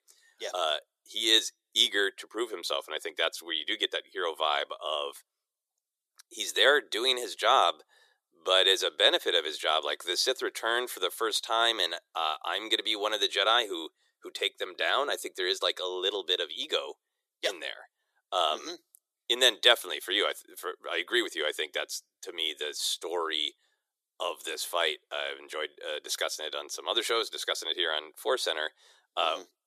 Yeah. Uh, he is eager to prove himself, and I think that's where you do get that hero vibe of—he's there doing his job, but as a benefit of his job, like the Sith returned for the first time, and uh, I'm going to be one of the Jedi who. Who take them down i think there is like a little bit of ego yep. in there um mm-hmm. and then definitely for you i th- for i agree with you i think that's to me the story of this fight i've enjoyed uh, discussing it on some other shows discussing it here on force center mm-hmm. um